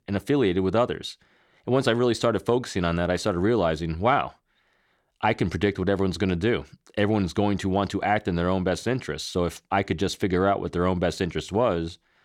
and affiliated with others. And once I really started focusing on that, I started realizing wow, I can predict what everyone's going to do. Everyone's going to want to act in their own best interest. So if I could just figure out what their own best interest was,